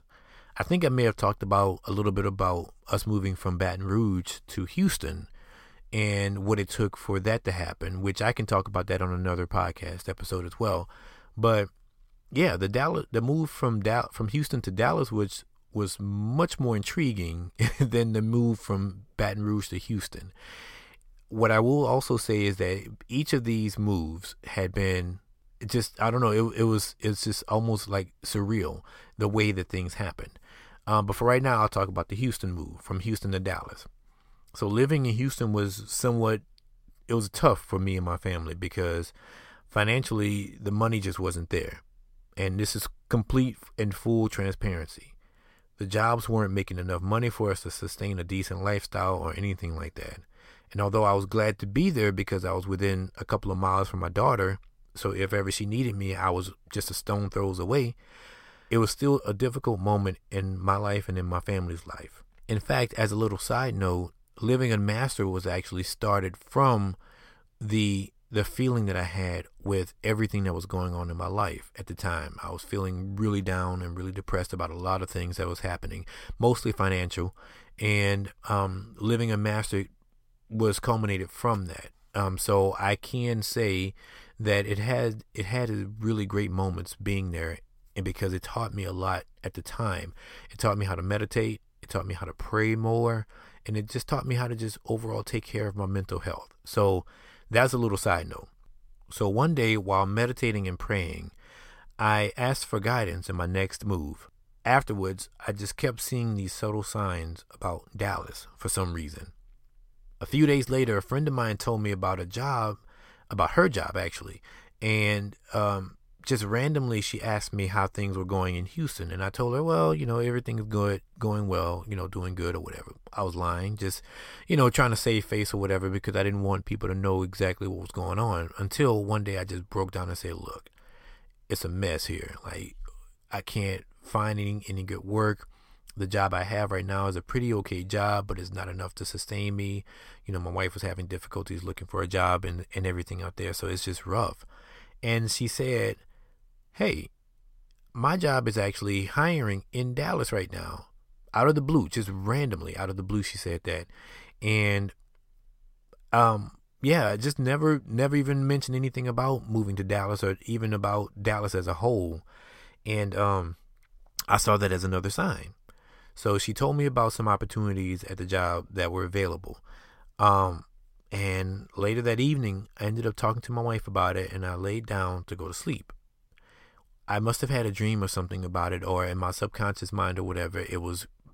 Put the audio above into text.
I think I may have talked about a little bit about us moving from Baton Rouge to Houston and what it took for that to happen, which I can talk about that on another podcast episode as well. But yeah, the Dallas, the move from da- from Houston to Dallas which was much more intriguing than the move from Baton Rouge to Houston. What I will also say is that each of these moves had been just I don't know it, it was it's just almost like surreal the way that things happened, um, but for right now, I'll talk about the Houston move from Houston to Dallas. so living in Houston was somewhat it was tough for me and my family because financially the money just wasn't there, and this is complete and full transparency. The jobs weren't making enough money for us to sustain a decent lifestyle or anything like that and Although I was glad to be there because I was within a couple of miles from my daughter. So, if ever she needed me, I was just a stone throws away. It was still a difficult moment in my life and in my family's life. In fact, as a little side note, living a master was actually started from the the feeling that I had with everything that was going on in my life at the time. I was feeling really down and really depressed about a lot of things that was happening, mostly financial and um living a master was culminated from that um so I can say that it had it had a really great moments being there and because it taught me a lot at the time it taught me how to meditate it taught me how to pray more and it just taught me how to just overall take care of my mental health so that's a little side note so one day while meditating and praying i asked for guidance in my next move afterwards i just kept seeing these subtle signs about dallas for some reason a few days later a friend of mine told me about a job about her job, actually, and um, just randomly she asked me how things were going in Houston, and I told her, "Well, you know, everything is good, going well, you know, doing good or whatever. I was lying, just you know, trying to save face or whatever, because I didn't want people to know exactly what was going on until one day I just broke down and said, "Look, it's a mess here. like I can't find any, any good work." the job i have right now is a pretty okay job, but it's not enough to sustain me. you know, my wife was having difficulties looking for a job and, and everything out there, so it's just rough. and she said, hey, my job is actually hiring in dallas right now. out of the blue, just randomly out of the blue, she said that. and, um, yeah, i just never, never even mentioned anything about moving to dallas or even about dallas as a whole. and um, i saw that as another sign. So she told me about some opportunities at the job that were available. Um, and later that evening, I ended up talking to my wife about it and I laid down to go to sleep. I must have had a dream or something about it, or in my subconscious mind or whatever, it was